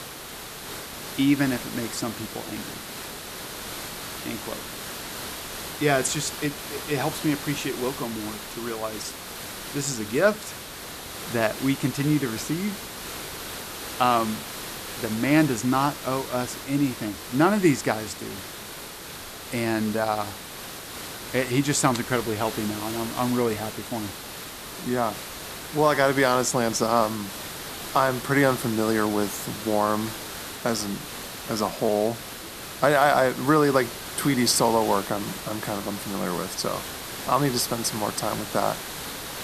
Even if it makes some people angry. End quote. Yeah, it's just it it helps me appreciate Wilco more to realize this is a gift that we continue to receive. Um the man does not owe us anything. None of these guys do, and uh, it, he just sounds incredibly healthy now, and I'm I'm really happy for him. Yeah. Well, I got to be honest, Lance. Um, I'm pretty unfamiliar with Warm as an as a whole. I, I I really like Tweety's solo work. I'm I'm kind of unfamiliar with, so I'll need to spend some more time with that.